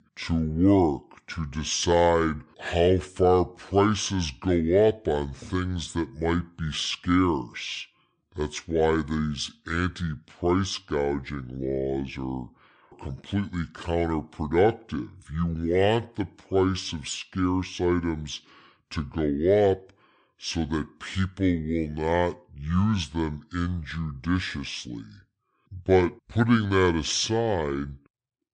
to work to decide how far prices go up on things that might be scarce. That's why these anti price gouging laws are completely counterproductive. You want the price of scarce items to go up so that people will not use them injudiciously. But putting that aside,